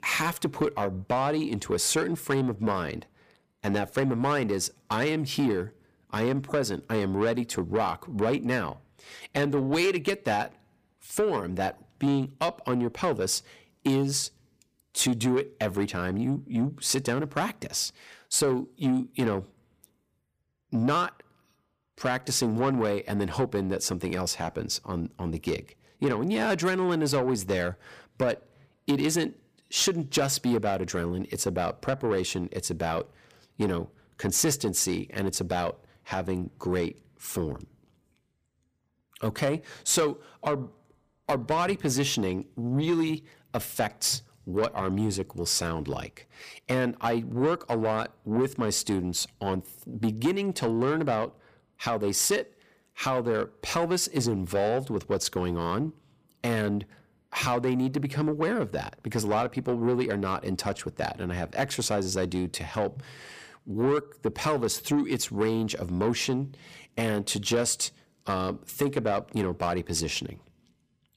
have to put our body into a certain frame of mind, and that frame of mind is, I am here. I am present. I am ready to rock right now. And the way to get that form, that being up on your pelvis, is to do it every time you you sit down and practice. So you, you know, not practicing one way and then hoping that something else happens on on the gig. You know, and yeah, adrenaline is always there, but it isn't shouldn't just be about adrenaline. It's about preparation, it's about, you know, consistency and it's about having great form. Okay? So our our body positioning really affects what our music will sound like. And I work a lot with my students on th- beginning to learn about how they sit, how their pelvis is involved with what's going on, and how they need to become aware of that because a lot of people really are not in touch with that. And I have exercises I do to help work the pelvis through its range of motion and to just uh, think about, you know, body positioning.